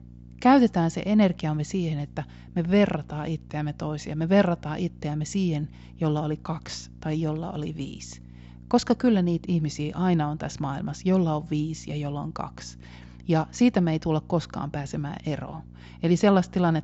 käytetään se energiamme siihen, että me verrataan itseämme toisia, me verrataan itseämme siihen, jolla oli kaksi tai jolla oli viisi. Koska kyllä niitä ihmisiä aina on tässä maailmassa, jolla on viisi ja jolla on kaksi. Ja siitä me ei tulla koskaan pääsemään eroon. Eli sellaista